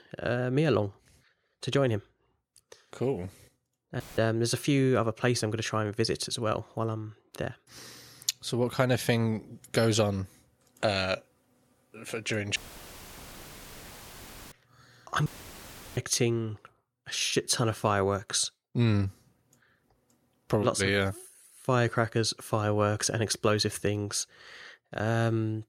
uh, me along to join him cool and um, there's a few other places I'm going to try and visit as well while I'm there. So, what kind of thing goes on uh, for during Chinese I'm expecting a shit ton of fireworks. Mm. Probably, Lots of yeah. Firecrackers, fireworks, and explosive things. Um,